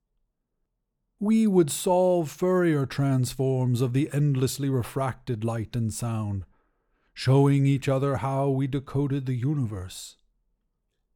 We would solve furrier transforms of the endlessly refracted light and sound, showing each other how we decoded the universe.